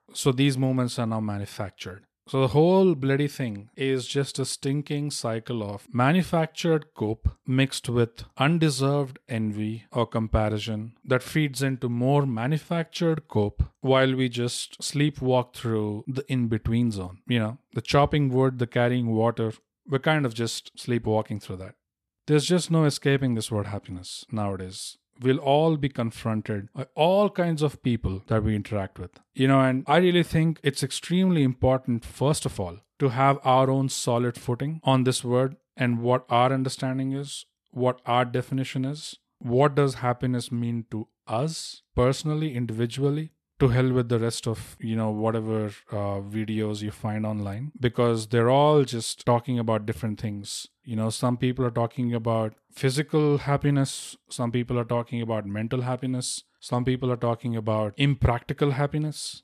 So these moments are now manufactured. So, the whole bloody thing is just a stinking cycle of manufactured cope mixed with undeserved envy or comparison that feeds into more manufactured cope while we just sleepwalk through the in between zone. You know, the chopping wood, the carrying water, we're kind of just sleepwalking through that. There's just no escaping this word happiness nowadays. We'll all be confronted by all kinds of people that we interact with. You know, and I really think it's extremely important, first of all, to have our own solid footing on this word and what our understanding is, what our definition is, what does happiness mean to us personally, individually? to hell with the rest of you know whatever uh, videos you find online because they're all just talking about different things you know some people are talking about physical happiness some people are talking about mental happiness some people are talking about impractical happiness